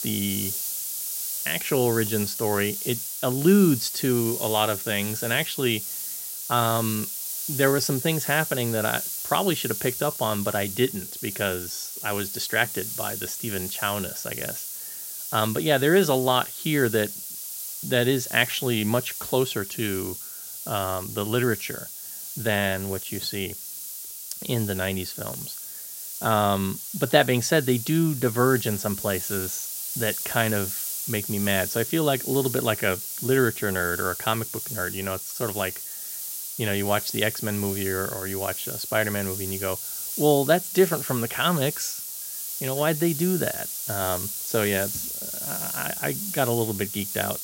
the actual origin story. It alludes to a lot of things, and actually, um, there were some things happening that i probably should have picked up on but i didn't because i was distracted by the stephen chowness i guess um, but yeah there is a lot here that that is actually much closer to um, the literature than what you see in the 90s films um, but that being said they do diverge in some places that kind of make me mad so i feel like a little bit like a literature nerd or a comic book nerd you know it's sort of like you know, you watch the X Men movie or, or you watch a Spider Man movie and you go, well, that's different from the comics. You know, why'd they do that? Um, so, yeah, it's, uh, I, I got a little bit geeked out